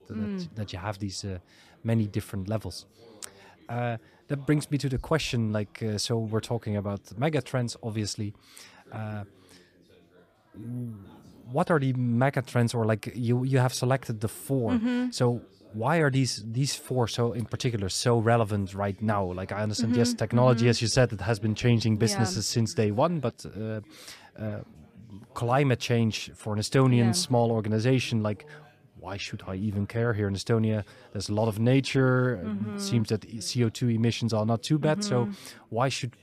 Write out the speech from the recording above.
mm. that you have these uh, many different levels uh, that brings me to the question like uh, so we're talking about mega trends obviously uh, w- what are the mega trends or like you you have selected the four mm-hmm. so why are these these four so in particular so relevant right now? like I understand mm-hmm. yes technology mm-hmm. as you said it has been changing businesses yeah. since day one but uh, uh, climate change for an Estonian yeah. small organization like, why should i even care here in estonia there's a lot of nature mm-hmm. it seems that the co2 emissions are not too bad mm-hmm. so why should